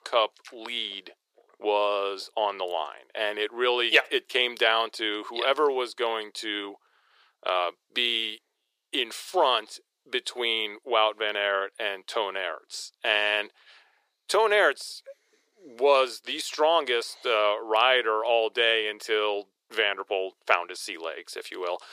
Cup lead was on the line, and it really yeah. it came down to whoever yeah. was going to uh, be in front between Wout Van Aert and Tone Aerts, and Tone Aerts was the strongest uh, rider all day until vanderbilt found his sea legs if you will